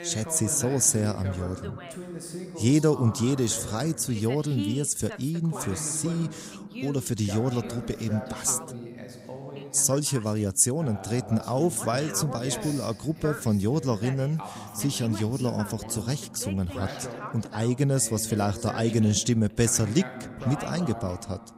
schätze ich so sehr am Jodeln. Jeder und jede ist frei zu Jodeln, wie es für ihn, für sie oder für die Jodlertruppe eben passt. Solche Variationen treten auf, weil zum Beispiel eine Gruppe von Jodlerinnen sich an Jodler einfach zurechtgesungen hat und eigenes, was vielleicht der eigenen Stimme besser liegt, mit eingebaut hat.